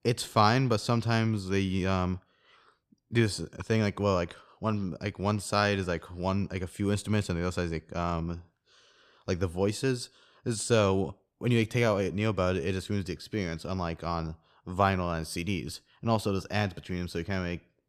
it's fine, but sometimes they um do this thing like, well, like, one like one side is like one like a few instruments, and the other side is like um like the voices. So when you like take out a neobud, it, it just ruins the experience. Unlike on, on vinyl and CDs, and also there's ads between them, so you kinda really like